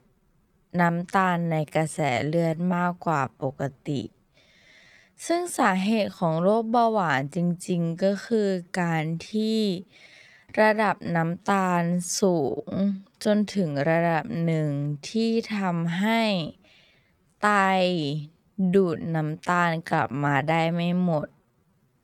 น้ําตาลในกระแสเลือดมากกว่าปกติซึ่งสาเหตุของโรคเบาหวานจริงๆก็คือการที่ระดับน้ําตาลสูงจนถึงระดับหนึ่งที่ทําให้ไตดูดน้าตาลกลับมาได้ไม่หมด